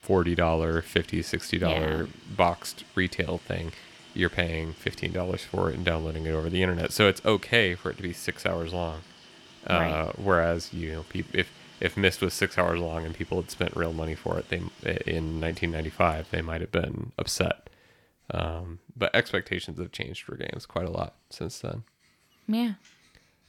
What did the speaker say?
forty dollars, fifty sixty dollars yeah. boxed retail thing. You're paying fifteen dollars for it and downloading it over the internet. So it's okay for it to be six hours long. Right. Uh, whereas you know people if if missed was six hours long and people had spent real money for it, they in nineteen ninety five they might have been upset um but expectations have changed for games quite a lot since then yeah uh,